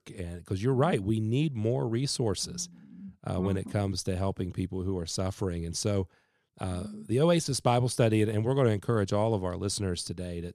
and because you're right we need more resources uh, when it comes to helping people who are suffering and so uh, the oasis bible study and we're going to encourage all of our listeners today